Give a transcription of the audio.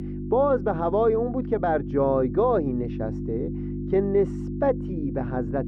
باز به هوای اون بود که بر جایگاهی نشسته که نسبتی به